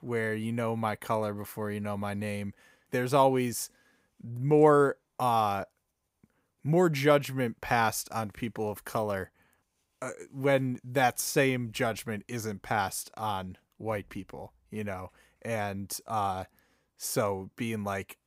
where you know my color before you know my name. There's always more, uh, more judgment passed on people of color uh, when that same judgment isn't passed on white people you know and uh so being like